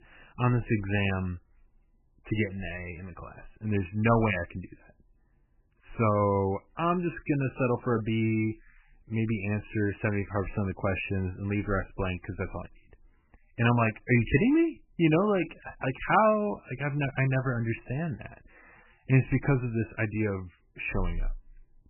on this exam, to get an A in the class." And there's no way I can do that, so I'm just gonna settle for a B. Maybe answer 75% of the questions and leave the rest blank because that's all I need. And I'm like, "Are you kidding me?" you know like like how like i've never i never understand that and it's because of this idea of showing up